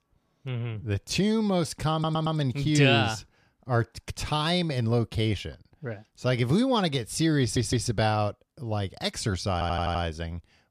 The two most common cues Duh. are t- time and location. Right. So, like, if we want to get serious about like exercising,